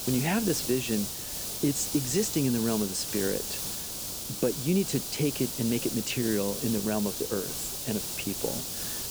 when you have this vision. It's existing in the realm of the spirit, but you need to take it and make it material in the realm of the earth and of the people.